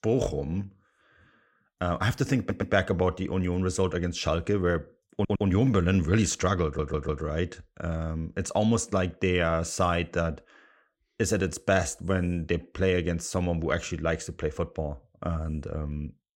Bochum, uh, I have to think back about the Union result against Schalke, where Union Berlin really struggled, right? Um, it's almost like they are side that is at its best when they play against someone who actually likes to play football. And, um,